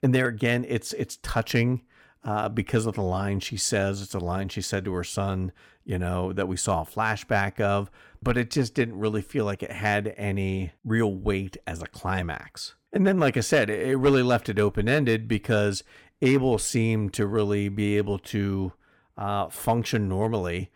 And there again, it's it's touching. Uh, because of the line she says it's a line she said to her son you know that we saw a flashback of but it just didn't really feel like it had any real weight as a climax and then like i said it really left it open-ended because abel seemed to really be able to uh, function normally